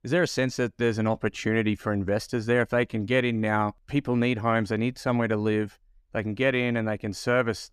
Is there a sense that there's an opportunity for investors there if they can get in now? People need homes. They need somewhere to live. They can get in and they can service